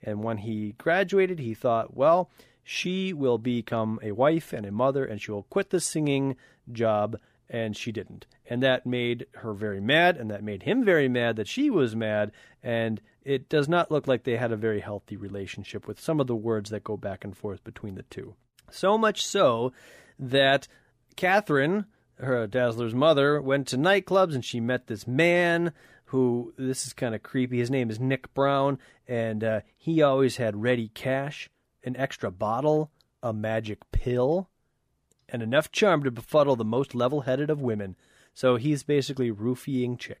And when he graduated, he thought, well. She will become a wife and a mother, and she will quit the singing job, and she didn't. And that made her very mad, and that made him very mad that she was mad, and it does not look like they had a very healthy relationship with some of the words that go back and forth between the two. So much so that Catherine, her dazzler's mother, went to nightclubs, and she met this man who, this is kind of creepy, his name is Nick Brown, and uh, he always had ready cash. An extra bottle, a magic pill, and enough charm to befuddle the most level-headed of women. So he's basically roofying